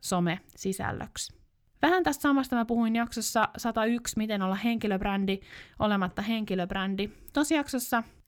some-sisällöksi. Vähän tästä samasta mä puhuin jaksossa 101, miten olla henkilöbrändi, olematta henkilöbrändi, tosijaksossa,